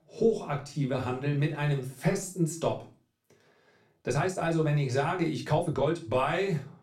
hochaktive Handel mit einem festen Stop. Das heißt also, wenn ich sage, ich kaufe Gold bei,